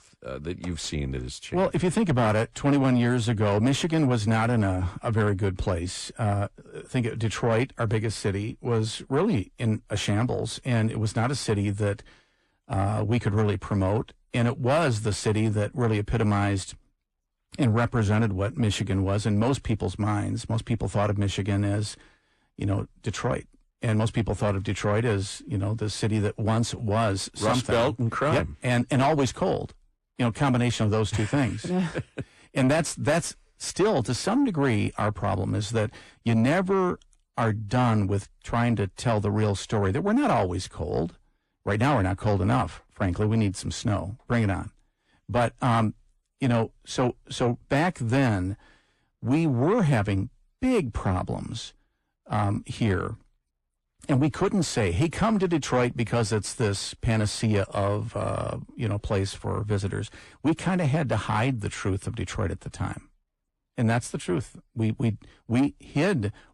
uh, that you've seen that has changed? Well, if you think about it, 21 years ago, Michigan was not in a a very good place. Uh, I think Detroit, our biggest city, was really in a shambles, and it was not a city that uh, we could really promote. And it was the city that really epitomized and represented what Michigan was in most people's minds. Most people thought of Michigan as, you know, Detroit. And most people thought of Detroit as you know the city that once was felt and Crumb. Yep. and and always cold, you know combination of those two things and that's that's still to some degree our problem is that you never are done with trying to tell the real story that we're not always cold right now we're not cold enough, frankly, we need some snow, bring it on but um, you know so so back then, we were having big problems um here. And we couldn 't say, "He come to Detroit because it 's this panacea of uh you know place for visitors." We kind of had to hide the truth of Detroit at the time, and that 's the truth we, we We hid